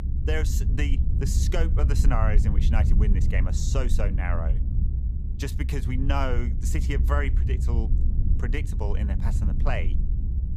there's the the scope of the scenarios in which United win this game are so so narrow. Just because we know the City are very predictable predictable in their pattern of play,